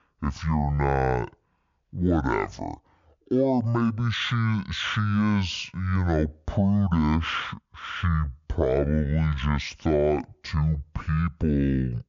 if you're not whatever. Or maybe she she is, you know, prudish. She probably just thought two people